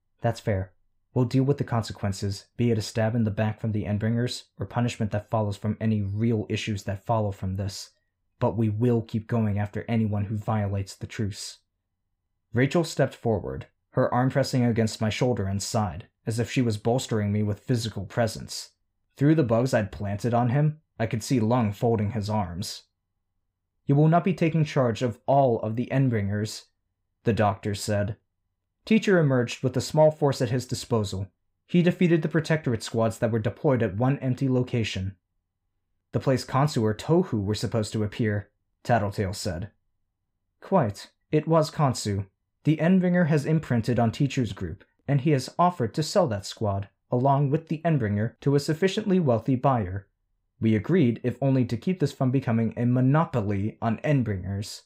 That's fair. We'll deal with the consequences be it a stab in the back from the Endbringers, or punishment that follows from any real issues that follow from this. But we will keep going after anyone who violates the truce. Rachel stepped forward, her arm pressing against my shoulder and side as if she was bolstering me with physical presence. Through the bugs I'd planted on him, I could see Lung folding his arms. "You will not be taking charge of all of the endbringers," the doctor said. Teacher emerged with a small force at his disposal. He defeated the protectorate squads that were deployed at one empty location. The place Consu or Tohu were supposed to appear. Tattletail said, "Quite. It was Consu." The Endbringer has imprinted on Teacher's Group, and he has offered to sell that squad, along with the Endbringer, to a sufficiently wealthy buyer. We agreed, if only to keep this from becoming a monopoly on Endbringers.